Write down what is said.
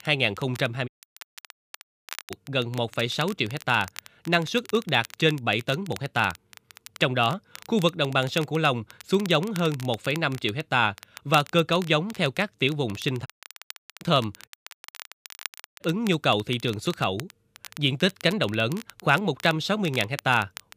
2020-2021 gần 1,6 triệu hecta năng suất ước đạt trên 7 tấn một hectare. Trong đó, khu vực đồng bằng sông Cửu Long xuống giống hơn 1,5 triệu hectare và cơ cấu giống theo các tiểu vùng sinh thái, thơm, đáp ứng nhu cầu thị trường xuất khẩu. Diện tích cánh đồng lớn khoảng 160.000 hecta.